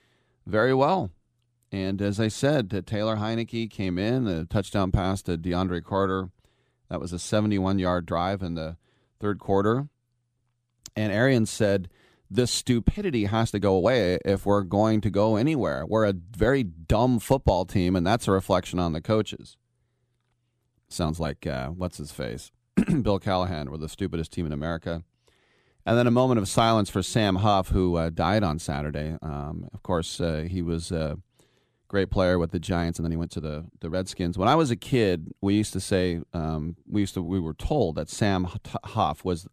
very well. And as I said, Taylor Heineke came in a touchdown pass to DeAndre Carter. That was a seventy-one yard drive, and the third quarter, and Arian said, the stupidity has to go away if we're going to go anywhere. We're a very dumb football team, and that's a reflection on the coaches. Sounds like, uh, what's his face? Bill Callahan, we the stupidest team in America. And then a moment of silence for Sam Huff, who uh, died on Saturday. Um, of course, uh, he was... Uh, Great player with the Giants, and then he went to the, the Redskins. When I was a kid, we used to say, um, we used to, we were told that Sam Huff was